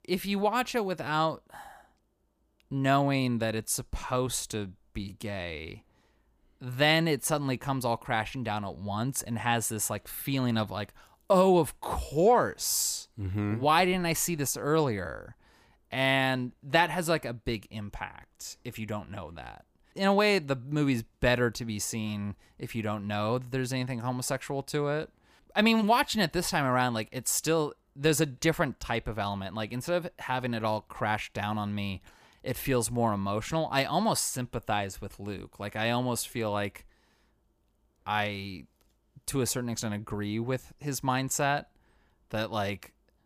if you watch it without knowing that it's supposed to be gay, then it suddenly comes all crashing down at once and has this like feeling of like. Oh, of course. Mm -hmm. Why didn't I see this earlier? And that has like a big impact if you don't know that. In a way, the movie's better to be seen if you don't know that there's anything homosexual to it. I mean, watching it this time around, like it's still, there's a different type of element. Like instead of having it all crash down on me, it feels more emotional. I almost sympathize with Luke. Like I almost feel like I. To a certain extent, agree with his mindset that like